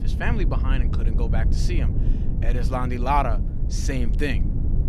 his family behind and couldn't go back to see him. Ed Lara, same thing.